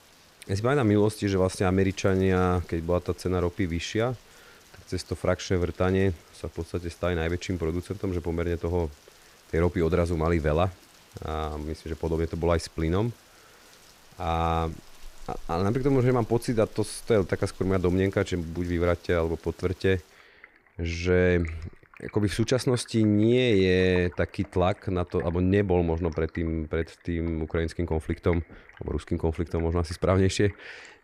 ja na milosti, že vlastne Američania, keď bola tá cena ropy vyššia, tak cez to frakčné vrtanie sa v podstate stali najväčším producentom, že pomerne toho tej ropy odrazu mali veľa a myslím, že podobne to bolo aj s plynom. A, a, a napriek tomu, že mám pocit, a to, to je taká skôr moja domnenka, že buď vyvrate alebo potvrdia, že akoby v súčasnosti nie je taký tlak na to, alebo nebol možno pred tým, pred tým ukrajinským konfliktom, alebo ruským konfliktom možno asi správnejšie,